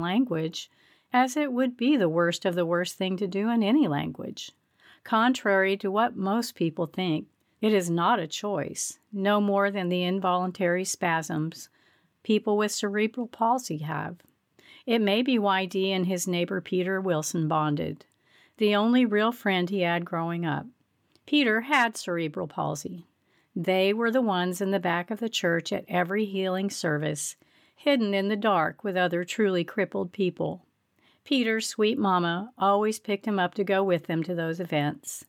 language as it would be the worst of the worst thing to do in any language. Contrary to what most people think, it is not a choice, no more than the involuntary spasms people with cerebral palsy have. It may be why Dee and his neighbor Peter Wilson bonded, the only real friend he had growing up. Peter had cerebral palsy. They were the ones in the back of the church at every healing service, hidden in the dark with other truly crippled people. Peter's sweet mama always picked him up to go with them to those events.